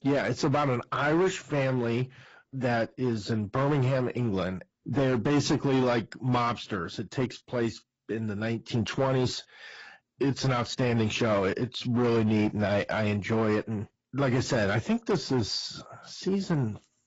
yeah it's about an irish family that is in birmingham england they're basically like mobsters it takes place in the 1920s it's an outstanding show it's really neat and i, I enjoy it and like i said i think this is season